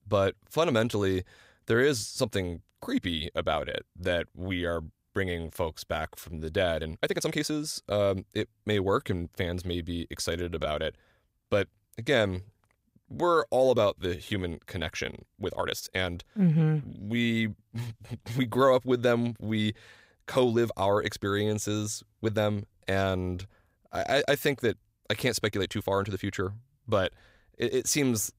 but fundamentally there is something creepy about it that we are Bringing folks back from the dead, and I think in some cases um, it may work, and fans may be excited about it. But again, we're all about the human connection with artists, and mm-hmm. we we grow up with them, we co-live our experiences with them, and I, I think that I can't speculate too far into the future, but it, it seems